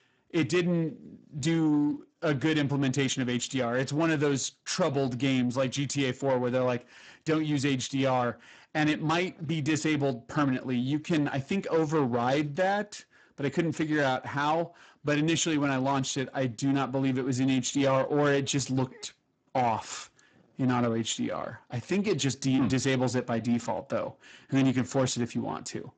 it didn't do a good implementation of HDR. It's one of those troubled games like GTA 4 where they're like don't use HDR and it might be disabled permanently. You can I think override that, but I couldn't figure out how, but initially when I launched it, I do not believe it was in HDR or it just looked off. In auto HDR. I think it just de- mm. disables it by default though. And then you can force it if you want to.